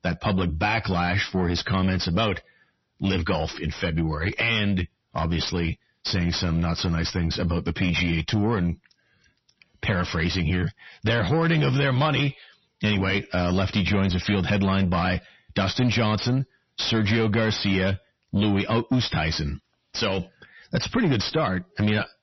that public backlash for his comments about live golf in february and obviously saying some not so nice things about the pga tour and paraphrasing here they're hoarding of their money anyway uh, lefty joins a field headlined by dustin johnson sergio garcia louis oostheisen so that's a pretty good start i mean